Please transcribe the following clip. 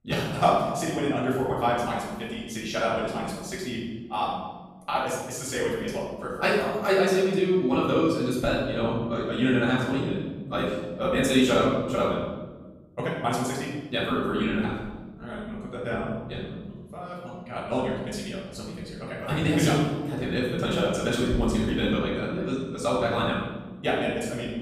yeah um city win and under 4.5 is minus 150 city shutout win is minus 160 um this is a stay away for me as well for, for I, tomorrow. I, I say we do one of those and just bet, you know, a, a unit and a half to win a unit. Like uh, Man City, shutout, shutout win. Okay. Minus 160? Yeah, for for a unit and a half. All right. I'm going to put that down. Yeah. Five. Oh, my God. Nolan, you're convincing me on so many things here. Okay. okay. I mean, they have. have so Goddamn. They have a ton of shutouts. Eventually, one's going to creep in, but like, uh, they have a, a solid back line now. Yeah. And it's, I mean,.